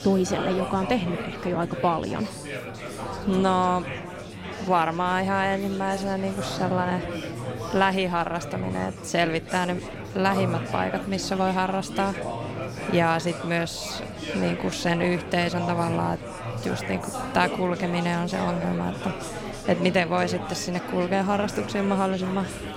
toiselle, joka on tehnyt ehkä jo aika paljon. No varmaan ihan ensimmäisenä niin kuin sellainen lähiharrastaminen, että selvittää ne lähimmät paikat, missä voi harrastaa. Ja sitten myös niin kuin sen yhteisön tavallaan, että just niin kuin tämä kulkeminen on se ongelma, että, että miten voi sitten sinne kulkea harrastuksiin mahdollisimman